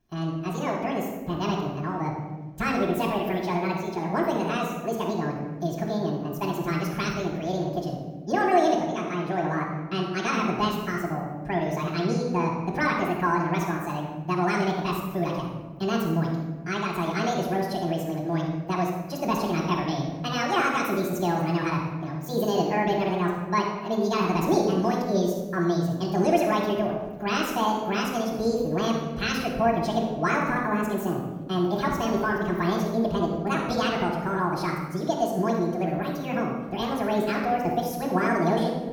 And as you know, during this pandemic and, and all the time that we've been separated from each other, not able to see each other, one thing that has at least kept me going, is cooking and, and spending some time just crafting and creating in the kitchen. You know I'm really into cooking. I, I enjoy it a lot and i got to have the best possible produce i, I need the the product as they call it in a restaurant setting that will allow me to make the best food i can and that's moink i got to tell you i made this roast chicken recently with moink that was just the best chicken i've ever made and now yeah i've got some decent skills and i know how to you know season it and herb it and everything else but i mean you got to have the best meat and moink is amazing and it delivers it right to your door Grass fed, grass finished beef and lamb, pastured pork and chicken, wild caught Alaskan salmon. And it helps family farms become financially independent without big agriculture calling all the shots. So you get this moink meat delivered right to your home. Their animals are raised outdoors. Their fish swim wild in the ocean.